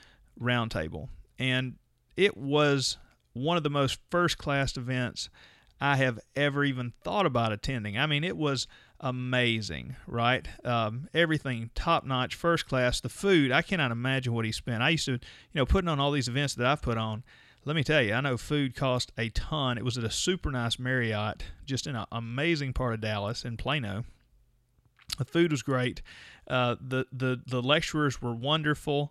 roundtable and it was one of the most first class events I have ever even thought about attending. I mean, it was amazing, right? Um, everything top-notch, first class. The food—I cannot imagine what he spent. I used to, you know, putting on all these events that I've put on. Let me tell you—I know food cost a ton. It was at a super nice Marriott, just in an amazing part of Dallas in Plano. The food was great. Uh, the the the lecturers were wonderful.